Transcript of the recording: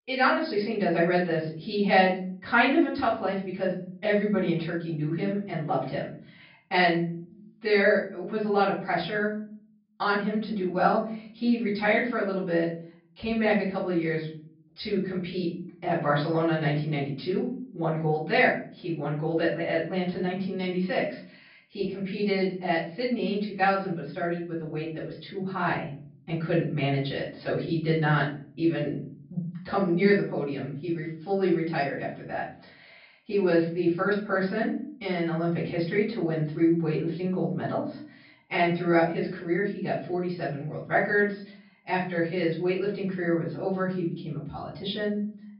it honestly seemed as I read this, he had. Kind of a tough life because everybody in Turkey knew him and loved him, and there was a lot of pressure on him to do well. He retired for a little bit, came back a couple of years to compete at Barcelona 1992, won gold there. He won gold at Atlanta 1996. He competed at Sydney 2000, but started with a weight that was too high and couldn't manage it, so he did not even come near the podium he re- fully retired after that he was the first person in olympic history to win three weightlifting gold medals and throughout his career he got 47 world records after his weightlifting career was over he became a politician